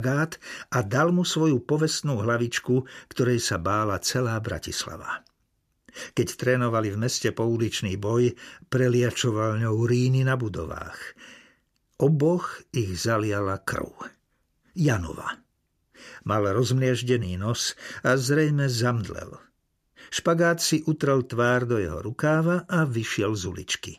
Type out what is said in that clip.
a dal mu svoju povestnú hlavičku, ktorej sa bála celá Bratislava. Keď trénovali v meste pouličný boj, preliačoval ňou ríny na budovách. Oboch ich zaliala krv. Janova. Mal rozmlieždený nos a zrejme zamdlel. Špagáci si utrel tvár do jeho rukáva a vyšiel z uličky.